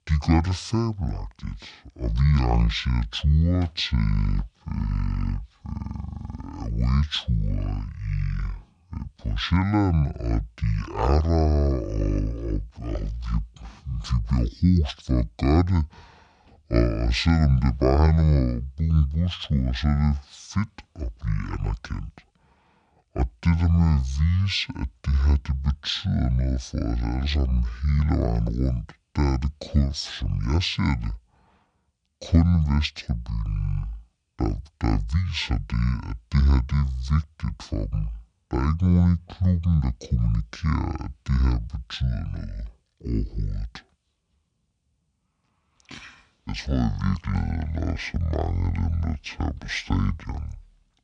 de gør det fabelagtigt. Og vi arrangerer ture til øh, away-ture i, på Sjælland, og de er der, og, og, og vi, vi bliver rost for at gøre det. Og, og selvom det bare handler om at booke en busture, så er det fedt at blive anerkendt. Og det der med at vise, at det her, det betyder noget for os alle sammen hele vejen rundt, der er det kun, som jeg ser det, kun Vesttribunen, der, der viser det, at det her, det er vigtigt for dem. Der er ikke nogen i klubben, der kommunikerer, at det her betyder noget overhovedet. Jeg tror i virkeligheden også, at mange af dem, der tager på stadion,